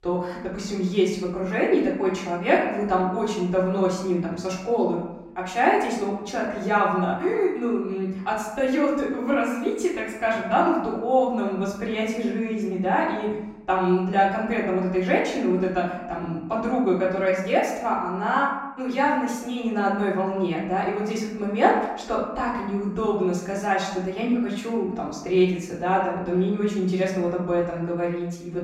допустим, есть в окружении такой человек, вы там очень давно с ним там со школы общаетесь, но ну, человек явно ну, отстает в развитии, так скажем, да, ну, в духовном восприятии жизни, да, и там для конкретно вот этой женщины, вот эта там подруга, которая с детства, она ну, явно с ней не на одной волне, да, и вот здесь вот момент, что так неудобно сказать, что да я не хочу там встретиться, да, да, да, да мне не очень интересно вот об этом говорить и